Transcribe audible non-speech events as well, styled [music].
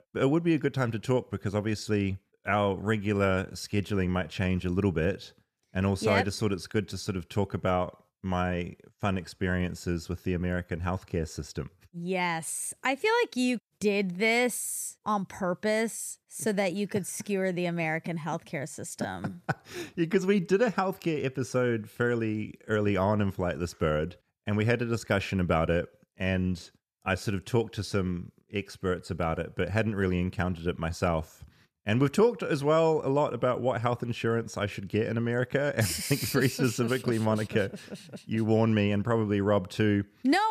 it would be a good time to talk because obviously our regular scheduling might change a little bit. And also, yep. I just thought it's good to sort of talk about. My fun experiences with the American healthcare system. Yes. I feel like you did this on purpose so that you could [laughs] skewer the American healthcare system. Because [laughs] yeah, we did a healthcare episode fairly early on in Flightless Bird, and we had a discussion about it. And I sort of talked to some experts about it, but hadn't really encountered it myself. And we've talked as well a lot about what health insurance I should get in America. And I think, very specifically, Monica, you warned me and probably Rob too. No,